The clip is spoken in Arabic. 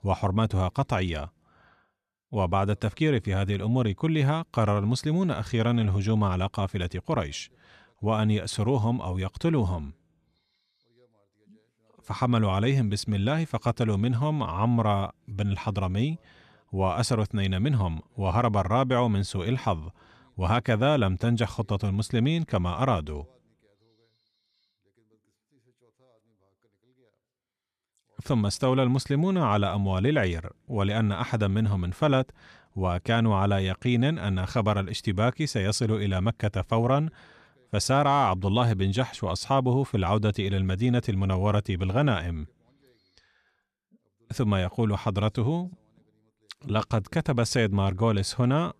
وحرماتها قطعية وبعد التفكير في هذه الأمور كلها قرر المسلمون أخيرا الهجوم على قافلة قريش وأن يأسروهم أو يقتلوهم فحملوا عليهم بسم الله فقتلوا منهم عمرو بن الحضرمي وأسر اثنين منهم وهرب الرابع من سوء الحظ، وهكذا لم تنجح خطة المسلمين كما أرادوا. ثم استولى المسلمون على أموال العير، ولأن أحدا منهم انفلت، وكانوا على يقين أن خبر الاشتباك سيصل إلى مكة فورا، فسارع عبد الله بن جحش وأصحابه في العودة إلى المدينة المنورة بالغنائم. ثم يقول حضرته: لقد كتب السيد مارغوليس هنا